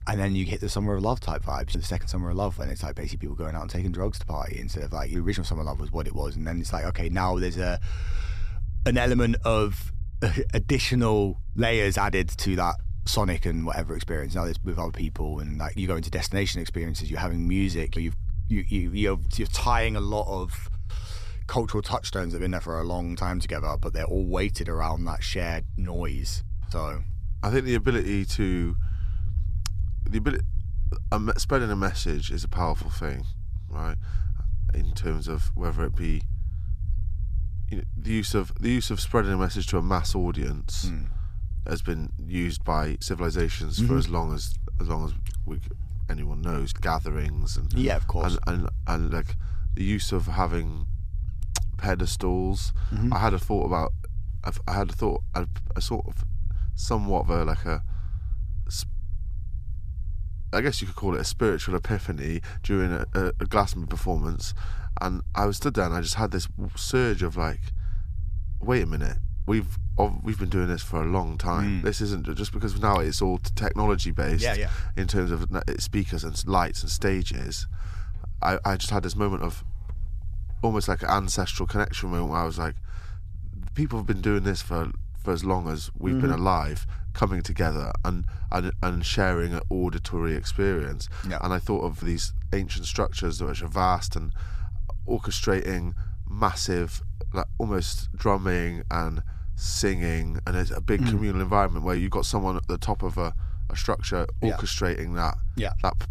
and then you hit the summer of love type vibes. The second summer of love, when it's like basically people going out and taking drugs to party instead of like the original summer of love was what it was, and then it's like okay, now there's a an element of additional layers added to that sonic and whatever experience now this with other people and like you go into destination experiences you're having music you have you you you're, you're tying a lot of cultural touchstones that have been there for a long time together but they're all weighted around that shared noise so i think the ability to the ability spreading a message is a powerful thing right in terms of whether it be you know, the use of the use of spreading a message to a mass audience mm. Has been used by civilizations mm-hmm. for as long as as long as we, anyone knows. Gatherings and yeah, of course, and and, and like the use of having pedestals. Mm-hmm. I had a thought about. I've, I had a thought. A sort of, somewhat of a like a. I guess you could call it a spiritual epiphany during a, a Glassman performance, and I was stood down. And I just had this surge of like, wait a minute, we've. Of, we've been doing this for a long time. Mm. This isn't just because now it's all technology based yeah, yeah. in terms of speakers and lights and stages. I, I just had this moment of almost like an ancestral connection moment where I was like, people have been doing this for, for as long as we've mm-hmm. been alive, coming together and and, and sharing an auditory experience. Yeah. And I thought of these ancient structures which are vast and orchestrating massive, like almost drumming and singing and it's a big communal mm. environment where you've got someone at the top of a, a structure orchestrating yeah. that yeah. that p-